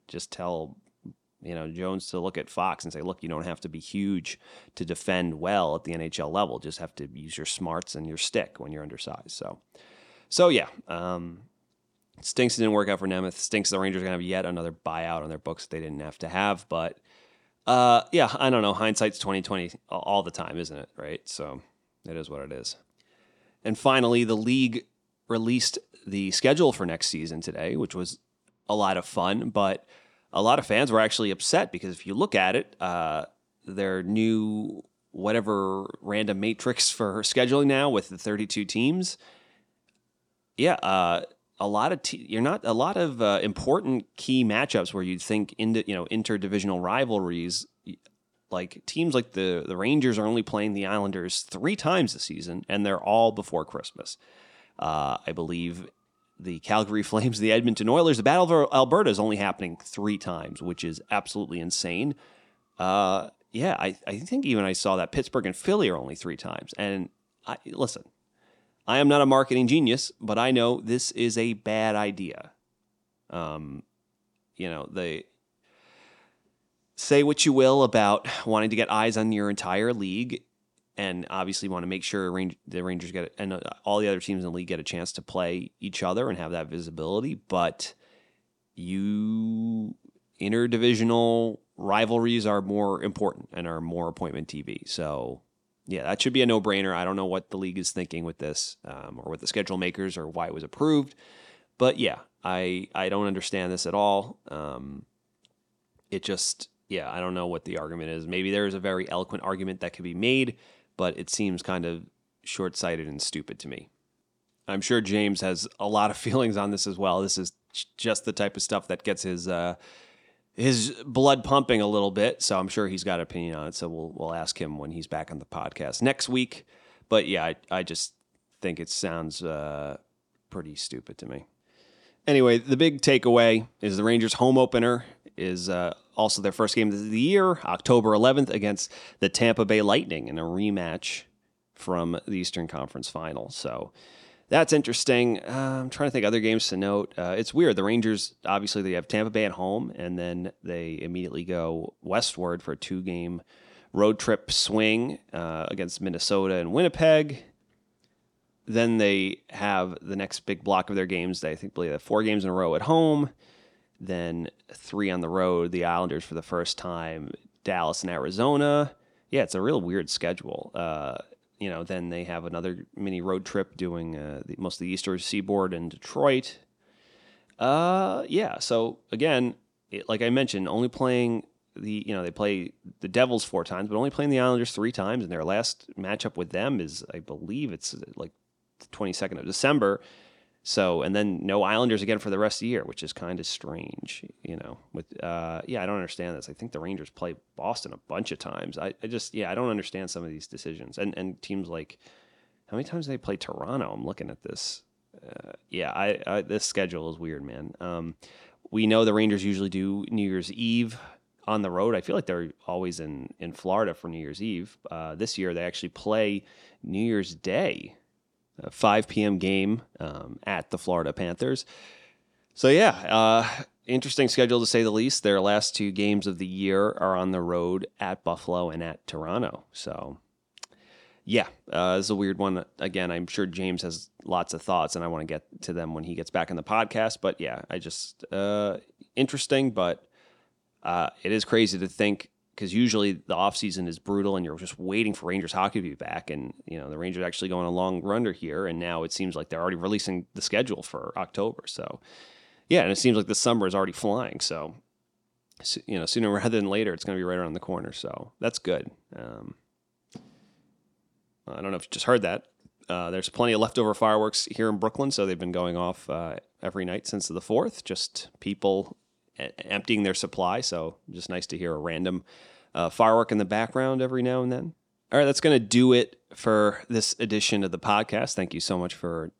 just tell you know Jones to look at Fox and say look you don't have to be huge to defend well at the NHL level just have to use your smarts and your stick when you're undersized so so yeah um stinks didn't work out for Nemeth stinks the rangers are going to have yet another buyout on their books that they didn't have to have but uh, yeah i don't know hindsight's 2020 20 all the time isn't it right so it is what it is and finally the league released the schedule for next season today which was a lot of fun but a lot of fans were actually upset because if you look at it, uh, their new whatever random matrix for her scheduling now with the 32 teams, yeah, uh, a lot of te- you're not a lot of uh, important key matchups where you'd think in the, you know interdivisional rivalries, like teams like the the Rangers are only playing the Islanders three times a season, and they're all before Christmas, uh, I believe the calgary flames the edmonton oilers the battle of alberta is only happening three times which is absolutely insane uh, yeah I, I think even i saw that pittsburgh and philly are only three times and i listen i am not a marketing genius but i know this is a bad idea um, you know they say what you will about wanting to get eyes on your entire league and obviously, want to make sure the Rangers get it, and all the other teams in the league get a chance to play each other and have that visibility. But you interdivisional rivalries are more important and are more appointment TV. So, yeah, that should be a no-brainer. I don't know what the league is thinking with this, um, or what the schedule makers, or why it was approved. But yeah, I I don't understand this at all. Um, it just yeah, I don't know what the argument is. Maybe there is a very eloquent argument that could be made. But it seems kind of short sighted and stupid to me. I'm sure James has a lot of feelings on this as well. This is ch- just the type of stuff that gets his uh, his blood pumping a little bit. So I'm sure he's got an opinion on it. So we'll, we'll ask him when he's back on the podcast next week. But yeah, I, I just think it sounds uh, pretty stupid to me anyway the big takeaway is the rangers home opener is uh, also their first game of the year october 11th against the tampa bay lightning in a rematch from the eastern conference final so that's interesting uh, i'm trying to think of other games to note uh, it's weird the rangers obviously they have tampa bay at home and then they immediately go westward for a two game road trip swing uh, against minnesota and winnipeg then they have the next big block of their games. They I think believe they have four games in a row at home, then three on the road. The Islanders for the first time, Dallas and Arizona. Yeah, it's a real weird schedule. Uh, you know, then they have another mini road trip doing uh, the, most of the Easter Seaboard and Detroit. Uh, yeah, so again, it, like I mentioned, only playing the you know they play the Devils four times, but only playing the Islanders three times. And their last matchup with them is I believe it's like. The 22nd of december so and then no islanders again for the rest of the year which is kind of strange you know with uh yeah i don't understand this i think the rangers play boston a bunch of times i, I just yeah i don't understand some of these decisions and and teams like how many times do they play toronto i'm looking at this uh, yeah I, I this schedule is weird man um we know the rangers usually do new year's eve on the road i feel like they're always in in florida for new year's eve uh this year they actually play new year's day 5 p.m game um, at the florida panthers so yeah uh, interesting schedule to say the least their last two games of the year are on the road at buffalo and at toronto so yeah uh, it's a weird one again i'm sure james has lots of thoughts and i want to get to them when he gets back in the podcast but yeah i just uh, interesting but uh, it is crazy to think because usually the offseason is brutal and you're just waiting for Rangers hockey to be back. And, you know, the Rangers are actually going a long run under here. And now it seems like they're already releasing the schedule for October. So, yeah, and it seems like the summer is already flying. So, so you know, sooner rather than later, it's going to be right around the corner. So that's good. Um, I don't know if you just heard that. Uh, there's plenty of leftover fireworks here in Brooklyn. So they've been going off uh, every night since the 4th. Just people emptying their supply so just nice to hear a random uh firework in the background every now and then all right that's gonna do it for this edition of the podcast thank you so much for